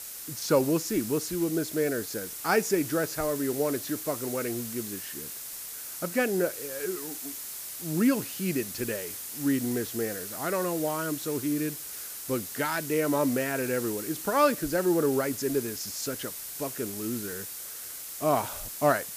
so we'll see. We'll see what Miss Manners says. I say dress however you want. It's your fucking wedding. Who gives a shit? I've gotten. A, a, a, Real heated today reading Miss Manners. I don't know why I'm so heated, but goddamn, I'm mad at everyone. It's probably because everyone who writes into this is such a fucking loser. Oh, all right,